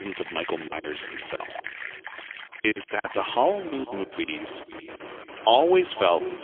of michael myers himself is that the halloween movies always felt